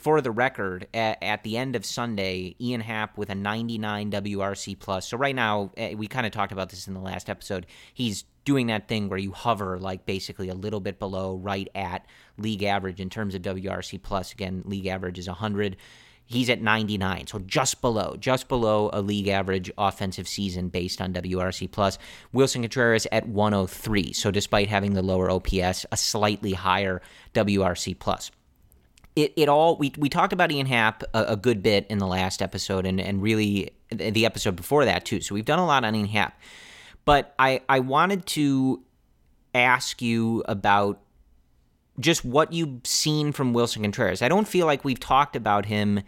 for the record at, at the end of sunday ian happ with a 99 wrc plus so right now we kind of talked about this in the last episode he's doing that thing where you hover like basically a little bit below right at league average in terms of wrc plus again league average is 100 He's at 99, so just below, just below a league average offensive season based on WRC plus. Wilson Contreras at 103, so despite having the lower OPS, a slightly higher WRC plus. It it all. We we talked about Ian Happ a, a good bit in the last episode and and really the episode before that too. So we've done a lot on Ian Happ, but I I wanted to ask you about. Just what you've seen from Wilson Contreras. I don't feel like we've talked about him